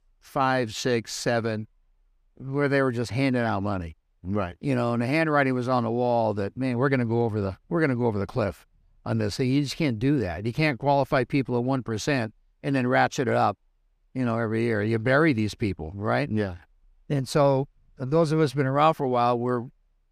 five, six, seven, where they were just handing out money. Right. You know, and the handwriting was on the wall that, man, we're gonna go over the we're gonna go over the cliff on this You just can't do that. You can't qualify people at one percent and then ratchet it up, you know, every year. You bury these people, right? Yeah. And so those of us have been around for a while were